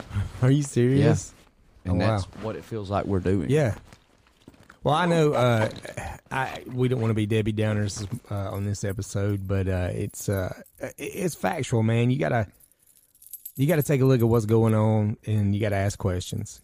Are you serious? Yeah. And oh, wow. that's what it feels like we're doing. Yeah. Well, I know. uh I we don't want to be Debbie Downers uh, on this episode, but uh it's uh it's factual, man. You gotta you gotta take a look at what's going on, and you gotta ask questions.